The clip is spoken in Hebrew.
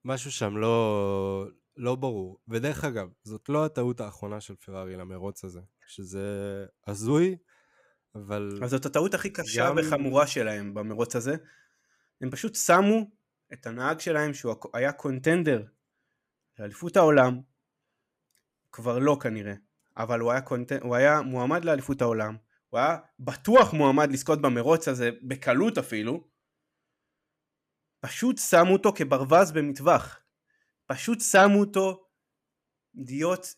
משהו שם לא לא ברור, ודרך אגב, זאת לא הטעות האחרונה של פרארי למרוץ הזה, שזה הזוי, אבל... אבל זאת הטעות הכי קשה גם... וחמורה שלהם במרוץ הזה. הם פשוט שמו את הנהג שלהם, שהוא היה קונטנדר לאליפות העולם, כבר לא כנראה, אבל הוא היה, קונט... הוא היה מועמד לאליפות העולם, הוא היה בטוח מועמד לזכות במרוץ הזה, בקלות אפילו, פשוט שמו אותו כברווז במטווח. פשוט שמו אותו, דיוט,